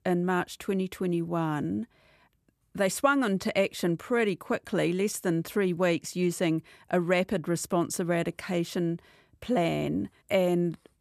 in March 2021, they swung into action pretty quickly, less than 3 weeks using a rapid response eradication plan and